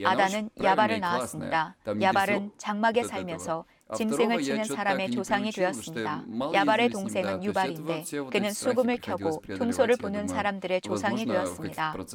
아다는 야발을 낳았습니다. 야발은 장막에 살면서 짐승을 치는 사람의 조상이 되었습니다. 야발의 동생은 유발인데, 그는 수금을 켜고 퉁소를 부는 사람들의 조상이 되었습니다.